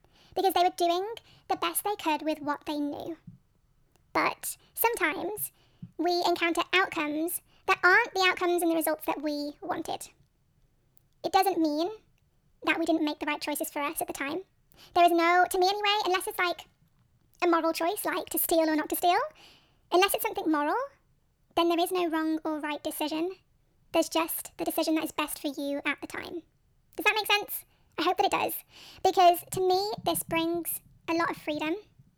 because they were doing the best they could with what they knew. But sometimes we encounter outcomes that aren't the outcomes and the results that we wanted. It doesn't mean that we didn't make the right choices for us at the time. There is no, to me anyway, unless it's like a moral choice, like to steal or not to steal, unless it's something moral, then there is no wrong or right decision. There's just the decision that is best for you at the time. Does that make sense? I hope that it does. Because to me, this brings. A lot of freedom.